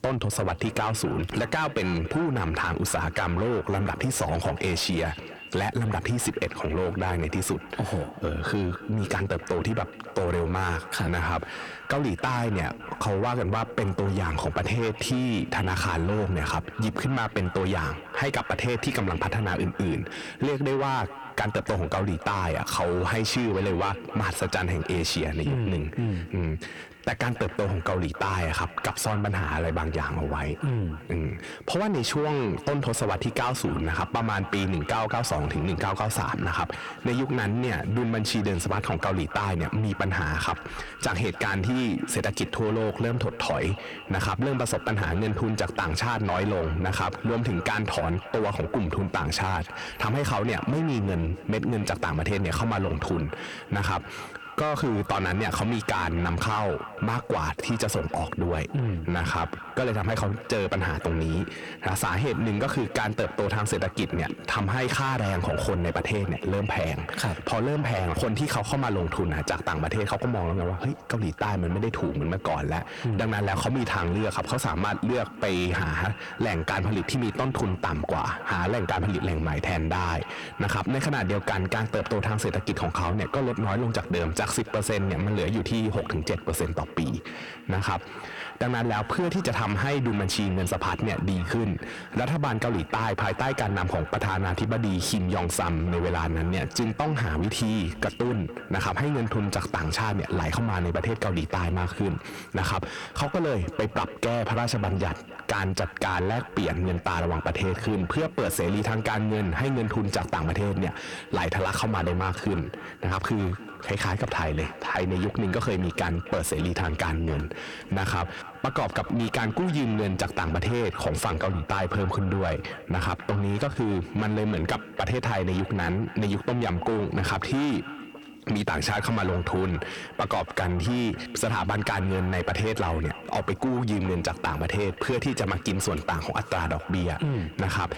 ต้นทศวรรษที่90และก้าเป็นผู้นําทางอุตสาหกรรมโลกลําดับที่2ของเอเชียและลำดับที่11ของโลกได้ในที่สุด oh. เออคือมีการเติบโตที่แบบโตเร็วมาก นะครับเกาหลีใ ต้เนี่ยเขาว่ากันว่าเป็นตัวอย่างของประเทศที่ธนาคารโลกเนี่ยครับหยิบขึ้นมาเป็นตัวอย่างให้กับประเทศที่กําลังพัฒนาอื่นๆเรีย กได้ว่าการเติบโตของเกาหลีใต้อะเขาให้ชื่อไว้เลยว่ามหัศจรรย์แห่งเอเชียในย ุคหนึ่งอแต่การเติบโตของเกาหลีใ ต้คร ับก no ับซ่อนปัญหาอะไรบางอย่างเอาไว้เพราะว่าในช่วงต้นทศวรรษที่90นะครับประมาณปี1992ถึง1993นะครับในยุคนั้นเนี่ยดุลบัญชีเดินสะพัดของเกาหลีใต้เนี่ยมีปัญหาครับจากเหตุการณ์ที่เศรษฐกิจทั่วโลกเริ่มถดถอยนะครับเริ่มประสบปัญหาเงินทุนจากต่างชาติน้อยลงนะครับรวมถึงการถอนตัวของกลุ่มทุนต่างชาติทําให้เขาเนี่ยไม่มีเงินเม็ดเงินจากต่างประเทศเนี่ยเข้ามาลงทุนนะครับก็คือตอนนั้นเนี่ยเขามีการนําเข้ามากกว่าที่จะส่งออกด้วยนะครับก็เลยทําให้เขาเจอปัญหาตรงนี้นะสาเหตุหนึ่งก็คือการเติบโตทางเศรษฐกิจเนี่ยทาให้ค่าแรงของคนในประเทศเนี่ยเริ่มแพงพอเริ่มแพงคนที่เขาเข้ามาลงทุนจากต่างประเทศเขาก็มองแล้วไงว่าเฮ้ยเกาหลีใต้มันไม่ได้ถูกเหมือนเมื่อก่อนแล้วดังนั้นแล้วเขามีทางเลือกครับเขาสามารถเลือกไปหาแหล่งการผลิตที่มีต้นทุนต่ํากว่าหาแหล่งการผลิตแหล่งใหม่แทนได้นะครับในขณะเดียวกันการเติบโตทางเศรษฐกิจของเขาเนี่ยก็ลดน้อยลงจากเดิมจาก1 0เนี่ยมันเหลืออยู่ที่6-7%ต่อปีนะครับดังนั้นแล้วเพื่อที่จะทําให้ดุลบัญชีเงินสะพัดเนี่ยดีขึ้นรัฐบาลเกาหลีใต้ภายใต้การนําของประธานาธิบดีคิมยองซัมในเวลานั้นเนี่ยจึงต้องหาวิธีกระตุ้นนะครับให้เงินทุนจากต่างชาติเนี่ยไหลเข้ามาในประเทศเกาหลีใต้มากขึ้นนะครับเขาก็เลยไปปรับแก้พระราชบัญญัติการจัดการแลกเปลี่ยนเงินตาระหว่างประเทศขึ้นเพื่อเปิดเสรีทางการเงินให้เงินทุนจากต่างประเทศเนี่ยไหลทะลักเข้ามาได้มากขึ้นนะครับคือคล้ายๆกับไทยเลยไทยในยุคนึงก็เคยมีการเปิดเสรีทางการเงินนะครับประกอบกับมีการกู้ยืมเงินจากต่างประเทศของฝั่งเกาหลีใต้เพิ่มขึ้นด้วยนะครับตรงนี้ก็คือมันเลยเหมือนกับประเทศไทยในยุคนั้นในยุคต้มยำกุ้งนะครับที่มีต่างชาติเข้ามาลงทุนประกอบกันที่สถาบันการเงินในประเทศเราเนี่ยออกไปกู้ยืมเงินจากต่างประเทศเพื่อที่จะมากินส่วนต่างของอัตราดอกเบี้ยนะครับ